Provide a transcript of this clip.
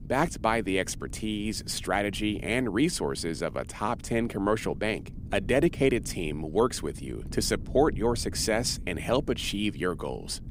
backed by the expertise, strategy, and resources of a top 10 commercial bank. A dedicated team works with you to support your success and help achieve your goals.